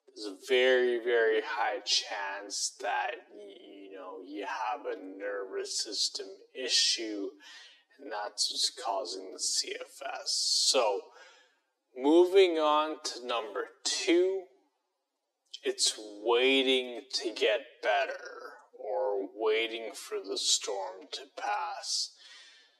there's a very, very high chance that, you know, you have a nervous system issue, and that's what's causing the CFS. So moving on to number two, it's waiting to get better or waiting for the storm to pass.